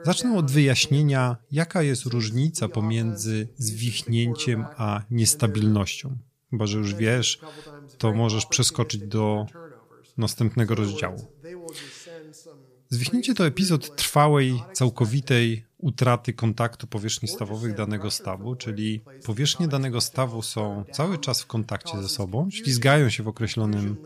Zacznę od wyjaśnienia, jaka jest różnica pomiędzy zwichnięciem a niestabilnością. Boże, już wiesz, to możesz przeskoczyć do. Następnego rozdziału. Zwichnięcie to epizod trwałej, całkowitej utraty kontaktu powierzchni stawowych danego stawu, czyli powierzchnie danego stawu są cały czas w kontakcie ze sobą, ślizgają się w określonym